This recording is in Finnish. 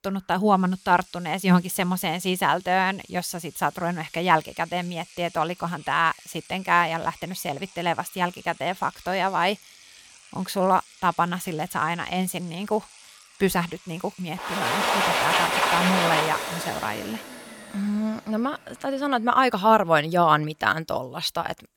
tai huomannut tarttuneesi johonkin semmoiseen sisältöön, jossa sit sä oot ruvennut ehkä jälkikäteen miettiä, että olikohan tämä sittenkään ja lähtenyt selvittelevästi jälkikäteen faktoja vai onko sulla tapana sille, että sä aina ensin niinku pysähdyt niinku miettimään, että mitä tämä tarkoittaa mulle ja mun seuraajille? No mä täytyy sanoa, että mä aika harvoin jaan mitään tollasta että,